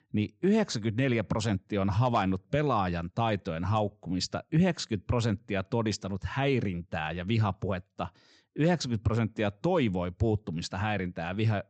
niin 94 prosenttia on havainnut pelaajan taitojen haukkumista, 90 prosenttia todistanut häirintää ja vihapuhetta, 90 prosenttia toivoi puuttumista häirintää ja viha,